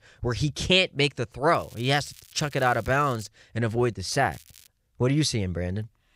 where he can't make the throw. He has to chuck it out of bounds and avoid the sack. What are you seeing, Brandon?